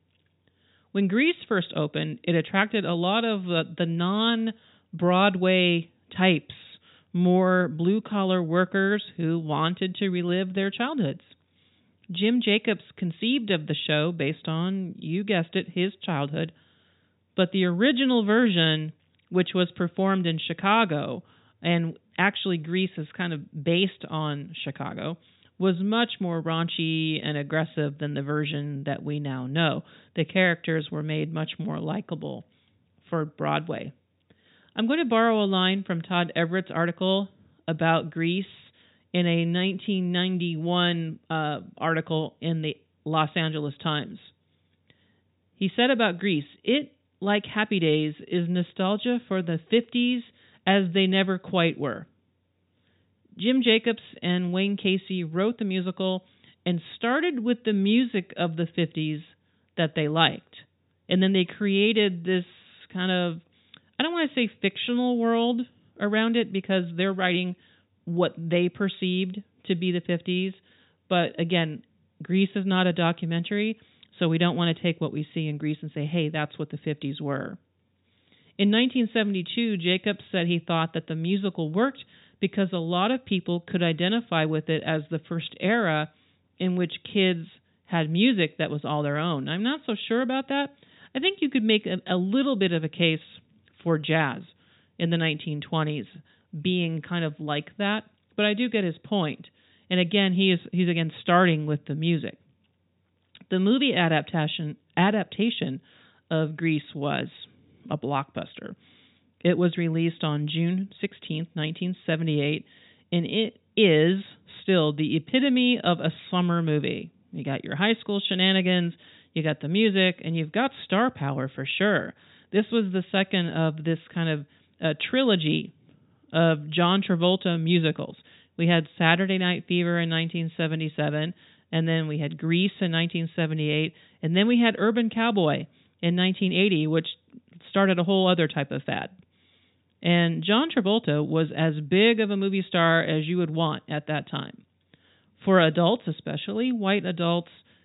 When Greece first opened, it attracted a lot of the non Broadway types, more blue collar workers who wanted to relive their childhoods. Jim Jacobs conceived of the show based on, you guessed it, his childhood. But the original version, which was performed in Chicago, and actually, Greece is kind of based on Chicago, was much more raunchy and aggressive than the version that we now know. The characters were made much more likable for Broadway. I'm going to borrow a line from Todd Everett's article about Greece. In a 1991 uh, article in the Los Angeles Times, he said about Greece, it, like Happy Days, is nostalgia for the 50s as they never quite were. Jim Jacobs and Wayne Casey wrote the musical and started with the music of the 50s that they liked. And then they created this kind of, I don't wanna say fictional world around it because they're writing. What they perceived to be the 50s. But again, Greece is not a documentary, so we don't want to take what we see in Greece and say, hey, that's what the 50s were. In 1972, Jacobs said he thought that the musical worked because a lot of people could identify with it as the first era in which kids had music that was all their own. I'm not so sure about that. I think you could make a, a little bit of a case for jazz in the 1920s. Being kind of like that, but I do get his point. And again, he is—he's again starting with the music. The movie adaptation adaptation of Grease was a blockbuster. It was released on June sixteenth, nineteen seventy-eight, and it is still the epitome of a summer movie. You got your high school shenanigans, you got the music, and you've got star power for sure. This was the second of this kind of uh, trilogy. Of John Travolta musicals. We had Saturday Night Fever in 1977, and then we had Grease in 1978, and then we had Urban Cowboy in 1980, which started a whole other type of fad. And John Travolta was as big of a movie star as you would want at that time. For adults, especially white adults,